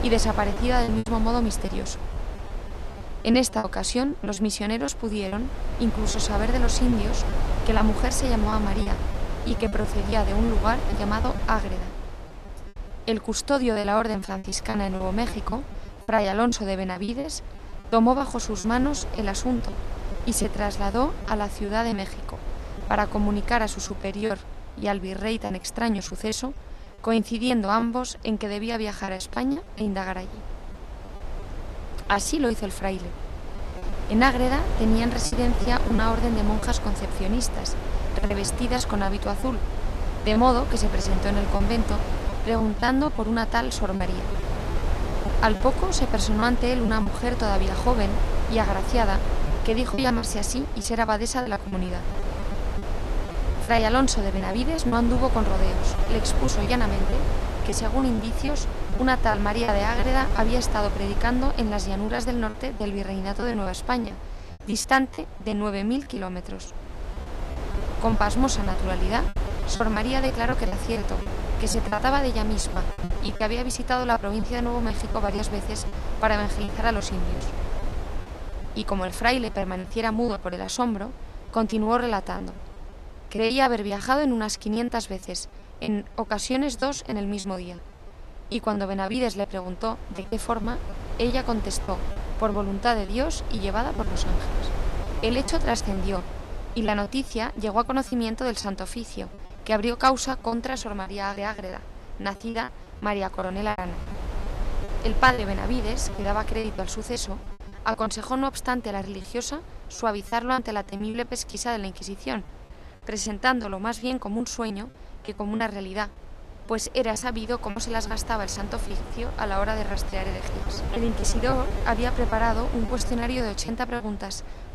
y desaparecida del mismo modo misterioso. En esta ocasión los misioneros pudieron, incluso saber de los indios, que la mujer se llamaba María y que procedía de un lugar llamado Ágreda. El custodio de la Orden franciscana en Nuevo México, fray Alonso de Benavides, tomó bajo sus manos el asunto, y se trasladó a la Ciudad de México, para comunicar a su superior y al virrey tan extraño suceso, coincidiendo ambos en que debía viajar a España e indagar allí. Así lo hizo el fraile. En Ágreda tenía en residencia una orden de monjas concepcionistas, revestidas con hábito azul, de modo que se presentó en el convento, preguntando por una tal Sor María. Al poco se personó ante él una mujer todavía joven y agraciada, que dijo llamarse así y ser abadesa de la comunidad. Fray Alonso de Benavides no anduvo con rodeos, le expuso llanamente que, según indicios, una tal María de Ágreda había estado predicando en las llanuras del norte del virreinato de Nueva España, distante de nueve mil kilómetros. Con pasmosa naturalidad, sor María declaró que era cierto, que se trataba de ella misma, y que había visitado la provincia de Nuevo México varias veces para evangelizar a los indios y como el fraile permaneciera mudo por el asombro, continuó relatando. Creía haber viajado en unas quinientas veces, en ocasiones dos en el mismo día, y cuando Benavides le preguntó de qué forma, ella contestó por voluntad de Dios y llevada por los ángeles. El hecho trascendió, y la noticia llegó a conocimiento del Santo Oficio, que abrió causa contra Sor María Agreda, nacida María Coronel Arana. El padre Benavides, que daba crédito al suceso, aconsejó no obstante a la religiosa suavizarlo ante la temible pesquisa de la Inquisición, presentándolo más bien como un sueño que como una realidad, pues era sabido cómo se las gastaba el santo oficio a la hora de rastrear herejías. El inquisidor había preparado un cuestionario de ochenta preguntas